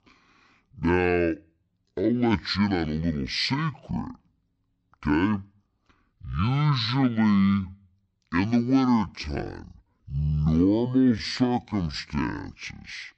Now, I'll let you in on a little secret, okay? Usually in the wintertime, normal circumstances,